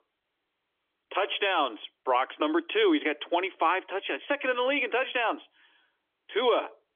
Touchdowns Brock's number two. He's got 25 touchdowns. Second in the league in touchdowns. Tua,